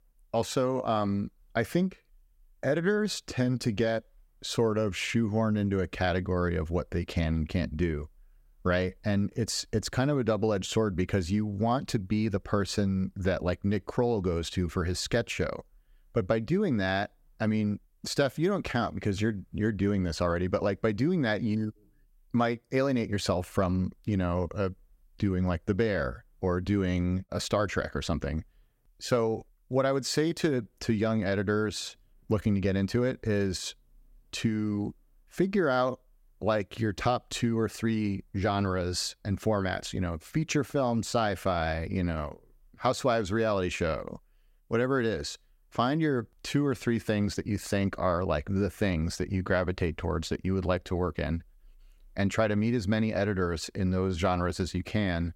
Also, um, I think editors tend to get sort of shoehorned into a category of what they can and can't do. Right. And it's it's kind of a double edged sword because you want to be the person that like Nick Kroll goes to for his sketch show. But by doing that, I mean, Steph, you don't count because you're you're doing this already. But like by doing that you might alienate yourself from, you know, a Doing like the bear or doing a Star Trek or something. So, what I would say to, to young editors looking to get into it is to figure out like your top two or three genres and formats, you know, feature film, sci fi, you know, housewives, reality show, whatever it is. Find your two or three things that you think are like the things that you gravitate towards that you would like to work in and try to meet as many editors in those genres as you can